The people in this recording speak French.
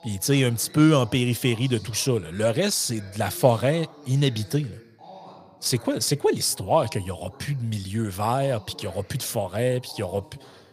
Puis tu sais, un petit peu en périphérie de tout ça. Là. Le reste, c'est de la forêt inhabitée. Là. C'est, quoi, c'est quoi l'histoire qu'il n'y aura plus de milieu vert, puis qu'il n'y aura plus de forêt, puis qu'il n'y aura plus.